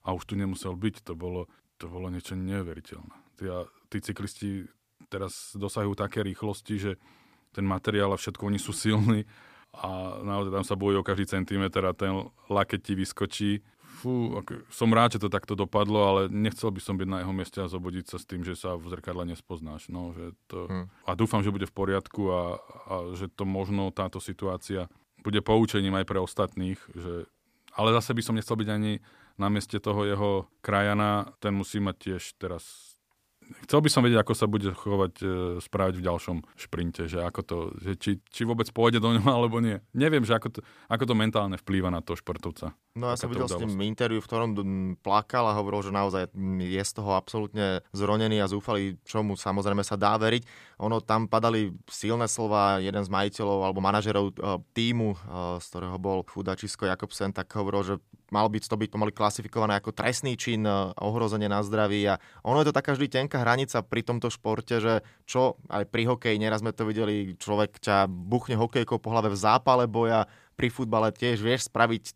a už tu nemusel byť. To bolo, to bolo niečo neveriteľné. tí cyklisti teraz dosahujú také rýchlosti, že ten materiál a všetko, oni sú silní a naozaj tam sa bojujú o každý centimetr a ten lakeť ti vyskočí. Fú, okay. som rád, že to takto dopadlo, ale nechcel by som byť na jeho mieste a zobodiť sa s tým, že sa v zrkadle nespoznáš. No, že to... Hmm. A dúfam, že bude v poriadku a, a že to možno táto situácia bude poučením aj pre ostatných, že... Ale zase by som nechcel byť ani na mieste toho jeho krajana. Ten musí mať tiež teraz chcel by som vedieť, ako sa bude chovať, e, spraviť v ďalšom šprinte, že ako to, že či, či, vôbec pôjde do ňa, alebo nie. Neviem, že ako to, ako to mentálne vplýva na to športovca. No ja som videl doloženie. s tým interviu, v ktorom plakal a hovoril, že naozaj je z toho absolútne zronený a zúfalý, čo mu samozrejme sa dá veriť. Ono tam padali silné slova, jeden z majiteľov alebo manažerov týmu, z ktorého bol Fudačisko Jakobsen, tak hovoril, že mal byť to byť pomaly klasifikované ako trestný čin, ohrozenie na zdraví. A ono je to taká vždy tenká hranica pri tomto športe, že čo aj pri hokeji, nieraz sme to videli, človek ťa buchne hokejkou po hlave v zápale boja, pri futbale tiež, vieš, spraviť